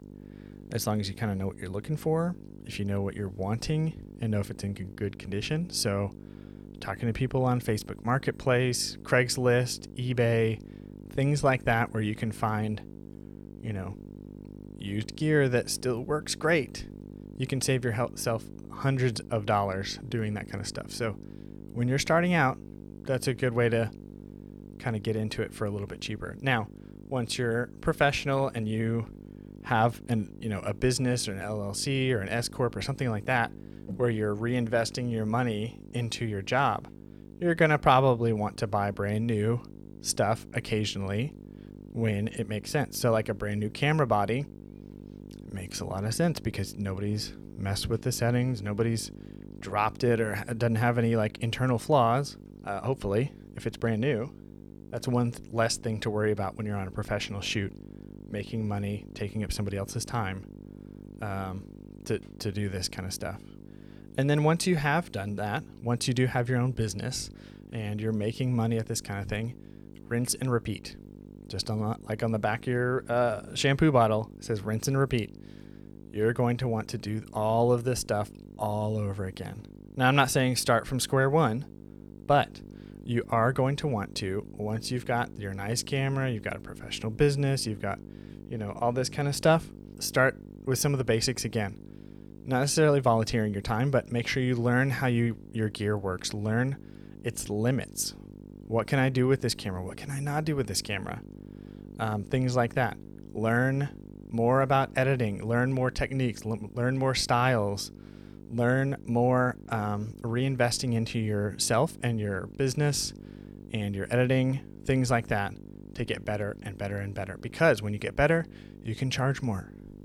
as long as you kind of know what you're looking for if you know what you're wanting and know if it's in good condition. So, talking to people on Facebook Marketplace, Craigslist, eBay, things like that where you can find, you know, used gear that still works great. You can save yourself hundreds of dollars doing that kind of stuff. So, when you're starting out, that's a good way to kind of get into it for a little bit cheaper. Now, once you're professional and you have an you know a business or an LLC or an S corp or something like that where you're reinvesting your money into your job. You're gonna probably want to buy brand new stuff occasionally when it makes sense. So like a brand new camera body makes a lot of sense because nobody's messed with the settings, nobody's dropped it or doesn't have any like internal flaws. Uh, hopefully, if it's brand new, that's one th- less thing to worry about when you're on a professional shoot making money, taking up somebody else's time um, to, to do this kind of stuff. and then once you have done that, once you do have your own business and you're making money at this kind of thing, rinse and repeat. just on the, like on the back of your uh, shampoo bottle it says rinse and repeat. you're going to want to do all of this stuff all over again. now, i'm not saying start from square one, but you are going to want to, once you've got your nice camera, you've got a professional business, you've got you know, all this kind of stuff, start with some of the basics again. Not necessarily volunteering your time, but make sure you learn how you, your gear works. Learn its limits. What can I do with this camera? What can I not do with this camera? Um, things like that. Learn more about editing, learn more techniques, learn more styles, learn more um, reinvesting into yourself and your business and your editing, things like that. To get better and better and better. Because when you get better, you can charge more.